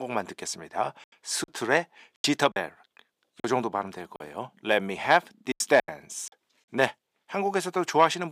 곡만 듣겠습니다. 스트레 지터벨. 요 정도 발음될 거예요. Let me have this dance. 네, 한국에서도 좋아하시는